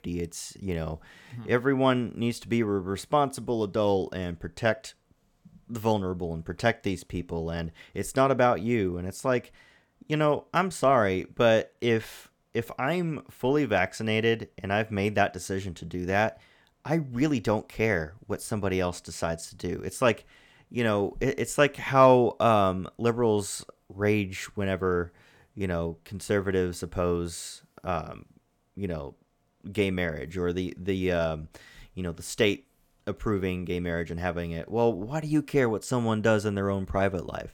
It's, you know, hmm. everyone needs to be a responsible adult and protect the vulnerable and protect these people. And it's not about you. And it's like, you know, I'm sorry, but if if I'm fully vaccinated and I've made that decision to do that, I really don't care what somebody else decides to do. It's like, you know, it's like how um, liberals rage whenever you know conservatives oppose um, you know gay marriage or the the um, you know the state approving gay marriage and having it well why do you care what someone does in their own private